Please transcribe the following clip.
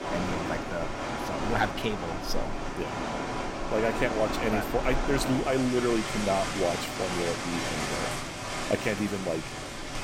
any of like the so we don't have cable so yeah like i can't watch any but, for i there's i literally cannot watch formula e anywhere i can't even like